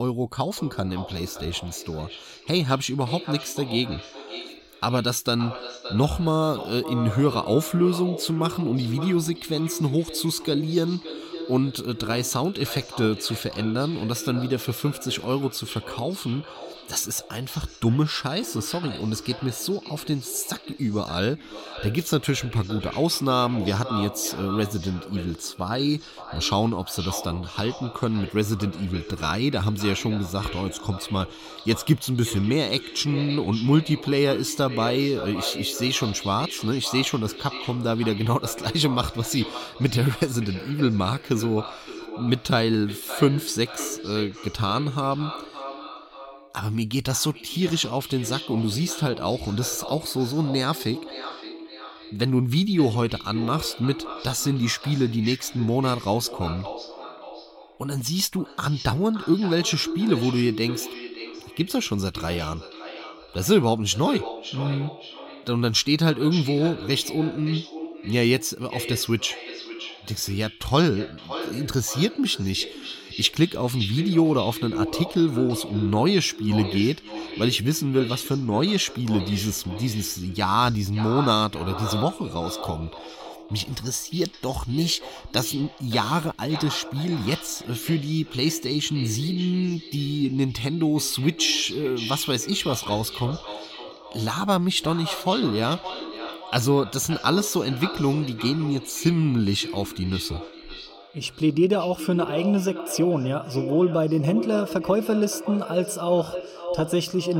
Euro kaufen kann im PlayStation Store. Hey, hab ich überhaupt nichts dagegen. Aber dass dann nochmal in höhere Auflösung zu machen und die Videosequenzen hoch zu skalieren und drei Soundeffekte zu verändern und das dann wieder für 50 Euro zu verkaufen, das ist einfach dumme Scheiße, sorry. Und es geht mir so auf den Sack überall. Da gibt es natürlich ein paar gute Ausnahmen. Wir hatten jetzt Resident Evil 2. Mal schauen, ob sie das dann halten können mit Resident Evil 3. Da haben sie ja schon gesagt, oh, jetzt kommt's mal. Jetzt gibt's ein bisschen mehr Action und Multiplayer ist dabei. Ich, ich sehe schon schwarz, ne? Ich sehe schon, dass Capcom da wieder genau das Gleiche macht, was sie mit der Resident Evil-Marke so mit Teil 5, 6 äh, getan haben. Aber mir geht das so tierisch auf den Sack. Und du siehst halt auch, und das ist auch so so nervig, wenn du ein Video heute anmachst mit, das sind die Spiele, die nächsten Monat rauskommen. Und dann siehst du andauernd irgendwelche Spiele, wo du dir denkst, da gibt's ja schon seit drei Jahren. Das ist ja überhaupt nicht neu. Mhm. Und dann steht halt irgendwo rechts unten ja jetzt auf der Switch. Da denkst du ja toll? Interessiert mich nicht. Ich klicke auf ein Video oder auf einen Artikel, wo es um neue Spiele geht, weil ich wissen will, was für neue Spiele dieses dieses Jahr, diesen Monat oder diese Woche rauskommen. Mich interessiert doch nicht, dass ein jahre altes Spiel jetzt für die PlayStation 7, die Nintendo Switch, was weiß ich was rauskommt. Laber mich doch nicht voll, ja? Also, das sind alles so Entwicklungen, die gehen mir ziemlich auf die Nüsse. Ich plädiere auch für eine eigene Sektion, ja, sowohl bei den Händlerverkäuferlisten als auch tatsächlich in